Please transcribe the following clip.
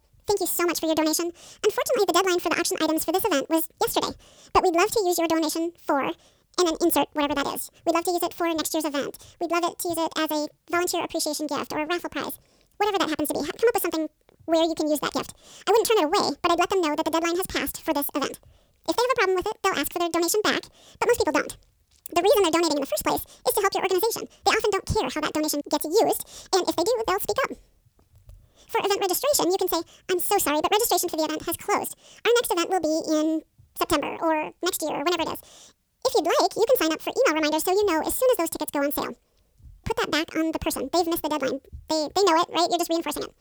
Thank you so much for your donation. Unfortunately, the deadline for the auction items for this event was yesterday, but we'd love to use your donation for. And then insert whatever that is. We'd love to use it for next year's event. We'd love it to use it as a volunteer appreciation gift or a raffle prize. Whatever that happens to be, come up with something where you can use that gift. I wouldn't turn it away, but I'd let them know that the deadline has passed for this event. If they have a problem with it, they'll ask for their donation back, but most people don't. The reason they're donating in the first place is to help your organization. They often don't care how that donation gets used, and if they do, they'll speak up. For event registration, you can say, I'm so sorry, but registration for the event has closed. Our next event will be in September or next year or whenever it is. If you'd like, you can sign up for email reminders so you know as soon as those tickets go on sale. Put that back on the person. They've missed the deadline. They they know it, right? You're just reinforcing it.